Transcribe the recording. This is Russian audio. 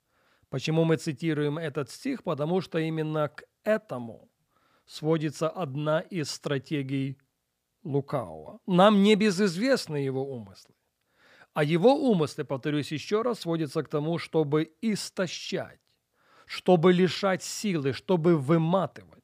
Почему мы цитируем этот стих? Потому что именно к этому сводится одна из стратегий Лукао. Нам не безызвестны его умыслы. А его умысли, повторюсь еще раз, сводятся к тому, чтобы истощать чтобы лишать силы, чтобы